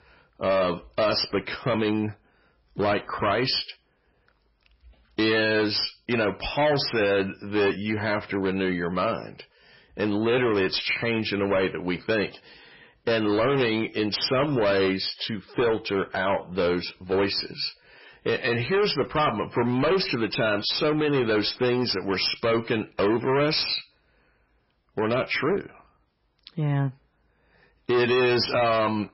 of us becoming like Christ is, you know, Paul said that you have to renew your mind. And literally it's changing the way that we think and learning in some ways to filter out those voices and here's the problem for most of the time so many of those things that were spoken over us were not true yeah it is um,